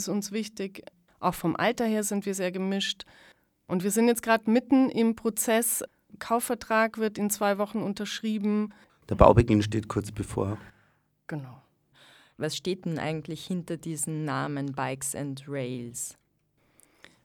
uns wichtig. Auch vom Alter her sind wir sehr gemischt. Und wir sind jetzt gerade mitten im Prozess. Kaufvertrag wird in zwei Wochen unterschrieben. Der Baubeginn steht kurz bevor. Genau was steht denn eigentlich hinter diesem Namen Bikes and Rails?